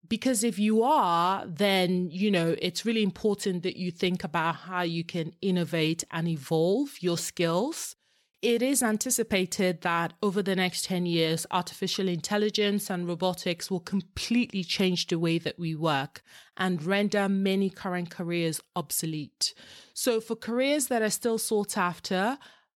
Because if you are, then, you know, it's really important that you think about how you can innovate and evolve your skills. It is anticipated that over the next 10 years, artificial intelligence and robotics will completely change the way that we work and render many current careers obsolete. So for careers that are still sought after,